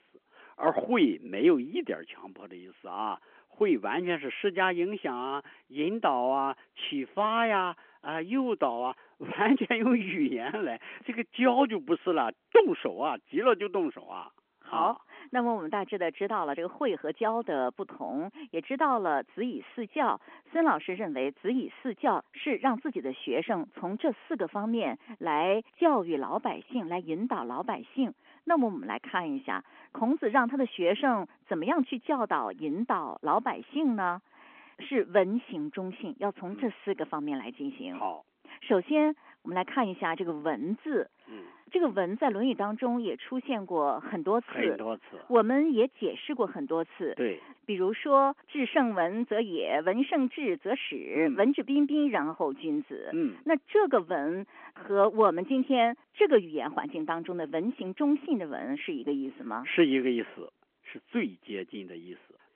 思；而会没有一点强迫的意思啊，会完全是施加影响、啊，引导啊、启发呀、啊、呃、诱导啊，完全用语言来。这个教就不是了，动手啊，急了就动手啊。好，那么我们大致的知道了这个“会和“教”的不同，也知道了“子以四教”。孙老师认为，“子以四教”是让自己的学生从这四个方面来教育老百姓，来引导老百姓。那么我们来看一下，孔子让他的学生怎么样去教导、引导老百姓呢？是“文、行、忠、信”，要从这四个方面来进行。嗯、好。首先，我们来看一下这个“文”字。嗯，这个“文”在《论语》当中也出现过很多次，很多次。我们也解释过很多次。对，比如说“至圣文则也，文圣智则始，文质彬彬，然后君子。”嗯，那这个“文”和我们今天这个语言环境当中的“文行忠信”的“文”是一个意思吗？是一个意思。是最接近的意思、啊，嗯